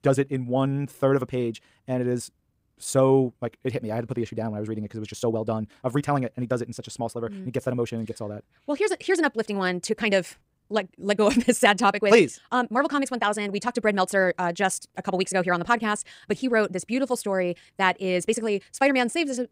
does it in one third of a page, and it is so like it hit me i had to put the issue down when i was reading it because it was just so well done of retelling it and he does it in such a small sliver mm-hmm. and he gets that emotion and gets all that well here's a here's an uplifting one to kind of let let go of this sad topic with please um, marvel comics 1000 we talked to Brad meltzer uh, just a couple weeks ago here on the podcast but he wrote this beautiful story that is basically Spider Man saves this,